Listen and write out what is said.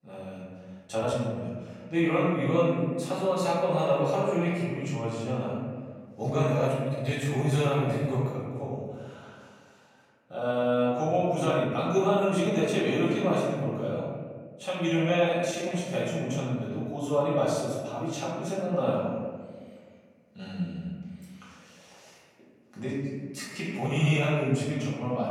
diamonds, 사사 a m o 하하 s diamonds, 아아지아요 뭔가 내가 좀 굉장히 좋은 사람이 된것 같고 아, 공호 구사님. 방금 한 음식은 대체 왜 이렇게 맛있는 걸까요? 참 기름에 시금치 대충 묻혔는데도 고소하니 맛있어서 밥이 자꾸 생각나요. 음. 근데 특히 본인이 한 음식은 정말